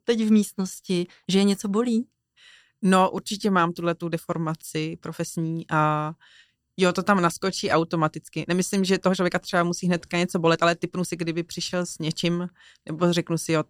teď v místnosti, že je něco bolí? No, určitě mám tuhle deformaci profesní a Jo, to tam naskočí automaticky. Nemyslím, že toho člověka třeba musí hnedka něco bolet, ale typnu si, kdyby přišel s něčím, nebo řeknu si, jo,